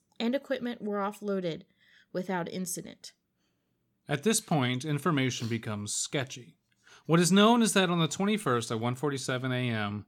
and equipment were offloaded without incident at this point information becomes sketchy what is known is that on the 21st at 147 a.m.